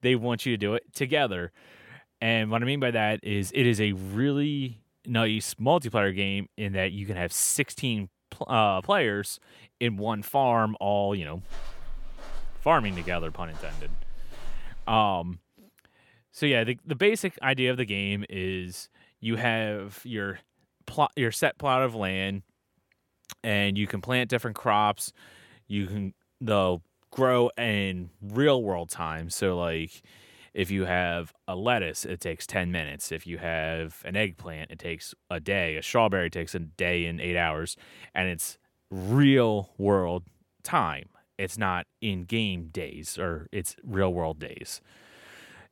they want you to do it together. And what I mean by that is, it is a really nice multiplayer game in that you can have 16 uh, players in one farm, all, you know, farming together, pun intended. Um, so, yeah, the, the basic idea of the game is you have your plot your set plot of land and you can plant different crops you can they'll grow in real world time so like if you have a lettuce it takes 10 minutes if you have an eggplant it takes a day a strawberry takes a day and eight hours and it's real world time it's not in game days or it's real world days